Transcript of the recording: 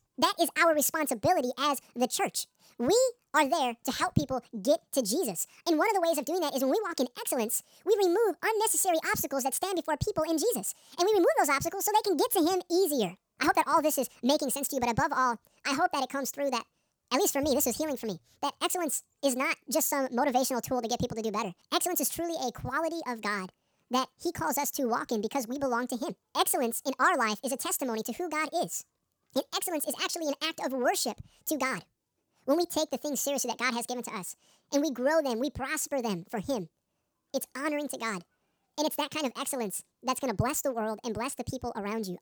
That is our responsibility as the church. We are there to help people get to Jesus. And one of the ways of doing that is when we walk in excellence, we remove unnecessary obstacles that stand before people in Jesus. And we remove those obstacles so they can get to him easier. I hope that all this is making sense to you, but above all, I hope that it comes through that at least for me this is healing for me. That excellence is not just some motivational tool to get people to do better. Excellence is truly a quality of God that He calls us to walk in because we belong to Him. Excellence in our life is a testimony to who God is. And excellence is actually an act of worship to God. When we take the things seriously that God has given to us and we grow them, we prosper them for Him. It's honoring to God. And it's that kind of excellence that's going to bless the world and bless the people around you,